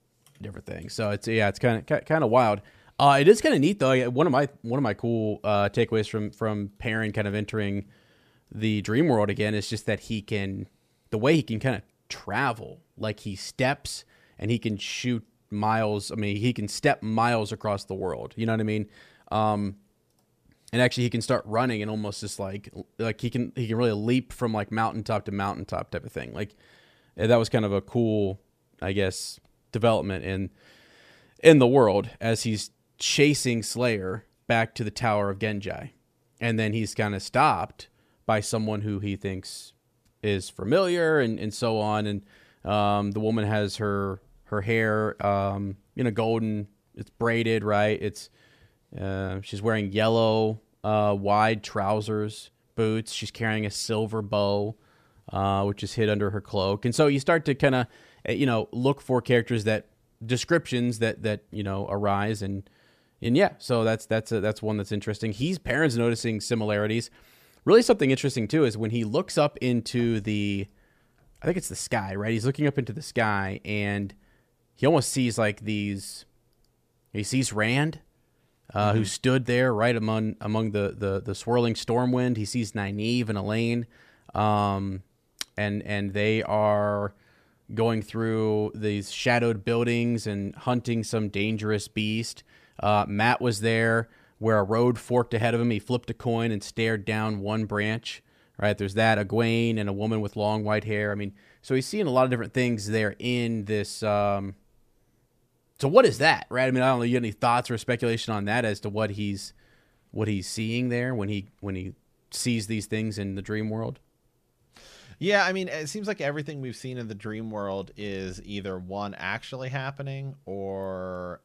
Different things, So it's yeah, it's kind of kind of wild. Uh it is kind of neat though. One of my one of my cool uh takeaways from from Perrin kind of entering the dream world again is just that he can the way he can kind of travel. Like he steps and he can shoot miles. I mean, he can step miles across the world, you know what I mean? Um and actually he can start running and almost just like like he can he can really leap from like mountaintop to mountaintop type of thing. Like that was kind of a cool, I guess development in in the world as he's chasing slayer back to the tower of genji and then he's kind of stopped by someone who he thinks is familiar and and so on and um the woman has her her hair um you know golden it's braided right it's uh, she's wearing yellow uh wide trousers boots she's carrying a silver bow uh which is hid under her cloak and so you start to kind of you know look for characters that descriptions that that you know arise and and yeah so that's that's a, that's one that's interesting he's parents noticing similarities really something interesting too is when he looks up into the i think it's the sky right he's looking up into the sky and he almost sees like these he sees rand uh, mm-hmm. who stood there right among among the the the swirling stormwind he sees Nynaeve and elaine um and and they are Going through these shadowed buildings and hunting some dangerous beast, uh, Matt was there where a road forked ahead of him. He flipped a coin and stared down one branch. Right there's that. A Gwaine and a woman with long white hair. I mean, so he's seeing a lot of different things there in this. Um so what is that, right? I mean, I don't know. You have any thoughts or speculation on that as to what he's what he's seeing there when he when he sees these things in the dream world. Yeah, I mean, it seems like everything we've seen in the dream world is either one actually happening, or